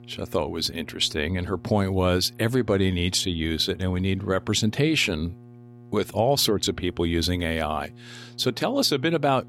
which I thought was interesting. And her point was everybody needs to use it, and we need representation with all sorts of people using AI. So tell us a bit about